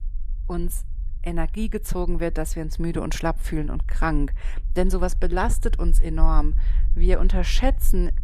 uns Energie gezogen wird, dass wir uns müde und schlapp fühlen und krank. Denn sowas belastet uns enorm. Wir unterschätzen